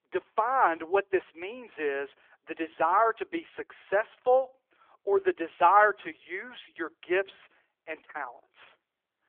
defined what this means is the desire to be successful or the desire to use your gifts and talents.